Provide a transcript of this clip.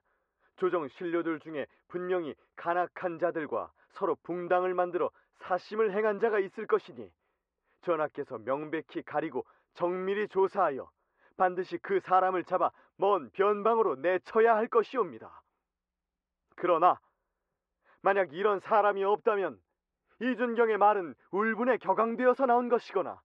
조정 신료들 중에 분명히 간악한 자들과 서로 붕당을 만들어 사심을 행한 자가 있을 것이니, 전하께서 명백히 가리고 정밀히 조사하여 반드시 그 사람을 잡아 먼 변방으로 내쳐야 할 것이옵니다. 그러나 만약 이런 사람이 없다면 이준경의 말은 울분에 격앙되어서 나온 것이거나,